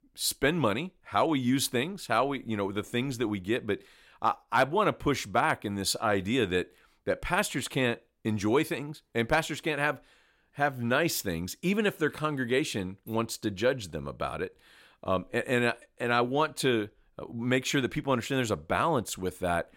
spend money, how we use things, how we you know the things that we get. But I, I want to push back in this idea that that pastors can't enjoy things and pastors can't have. Have nice things, even if their congregation wants to judge them about it, um, and and I, and I want to make sure that people understand there's a balance with that,